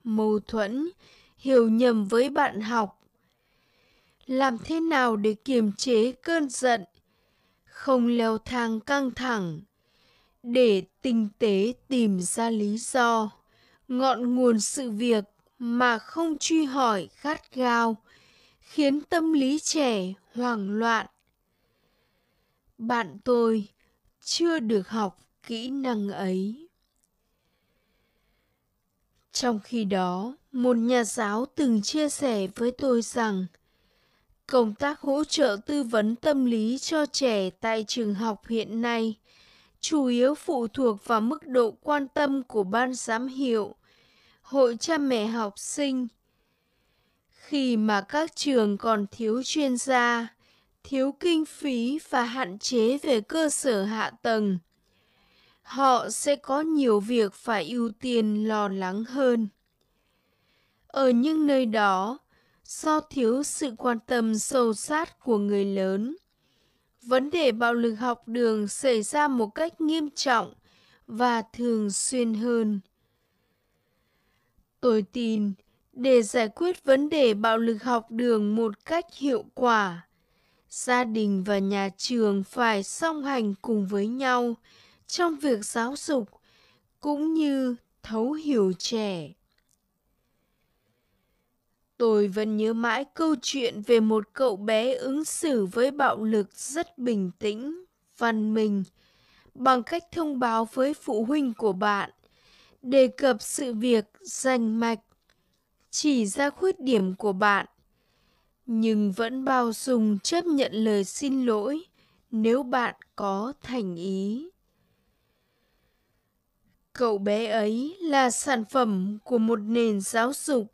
mâu thuẫn, hiểu nhầm với bạn học? Làm thế nào để kiềm chế cơn giận, không leo thang căng thẳng để tinh tế tìm ra lý do? ngọn nguồn sự việc mà không truy hỏi gắt gao khiến tâm lý trẻ hoang loạn. Bạn tôi chưa được học kỹ năng ấy. Trong khi đó, một nhà giáo từng chia sẻ với tôi rằng, công tác hỗ trợ tư vấn tâm lý cho trẻ tại trường học hiện nay chủ yếu phụ thuộc vào mức độ quan tâm của ban giám hiệu, hội cha mẹ học sinh. Khi mà các trường còn thiếu chuyên gia, thiếu kinh phí và hạn chế về cơ sở hạ tầng, họ sẽ có nhiều việc phải ưu tiên lo lắng hơn. Ở những nơi đó Do thiếu sự quan tâm sâu sát của người lớn, vấn đề bạo lực học đường xảy ra một cách nghiêm trọng và thường xuyên hơn. Tôi tin để giải quyết vấn đề bạo lực học đường một cách hiệu quả, gia đình và nhà trường phải song hành cùng với nhau trong việc giáo dục cũng như thấu hiểu trẻ. Tôi vẫn nhớ mãi câu chuyện về một cậu bé ứng xử với bạo lực rất bình tĩnh, văn minh bằng cách thông báo với phụ huynh của bạn, đề cập sự việc danh mạch, chỉ ra khuyết điểm của bạn nhưng vẫn bao dung chấp nhận lời xin lỗi nếu bạn có thành ý. Cậu bé ấy là sản phẩm của một nền giáo dục